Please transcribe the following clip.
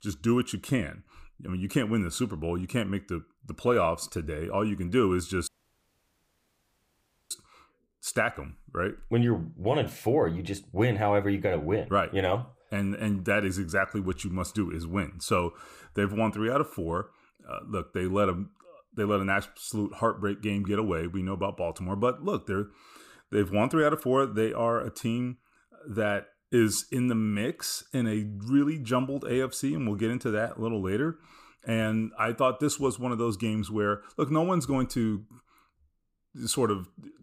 just do what you can i mean you can't win the super bowl you can't make the the playoffs today all you can do is just Stack them right. When you're one and four, you just win. However, you got to win, right? You know, and and that is exactly what you must do: is win. So they've won three out of four. Uh, look, they let a, They let an absolute heartbreak game get away. We know about Baltimore, but look, they're they've won three out of four. They are a team that is in the mix in a really jumbled AFC, and we'll get into that a little later. And I thought this was one of those games where look, no one's going to. Sort of